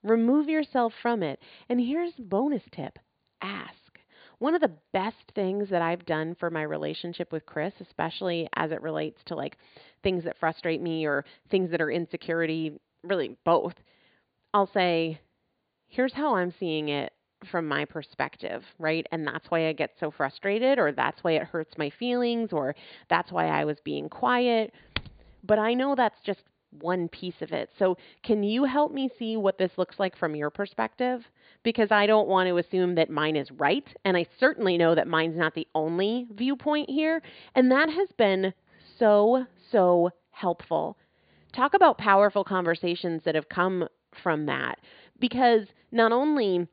remove yourself from it and here's bonus tip ask. One of the best things that I've done for my relationship with Chris, especially as it relates to like things that frustrate me or things that are insecurity, really both. I'll say here's how I'm seeing it from my perspective, right? And that's why I get so frustrated or that's why it hurts my feelings or that's why I was being quiet. But I know that's just one piece of it. So, can you help me see what this looks like from your perspective? Because I don't want to assume that mine is right. And I certainly know that mine's not the only viewpoint here. And that has been so, so helpful. Talk about powerful conversations that have come from that. Because not only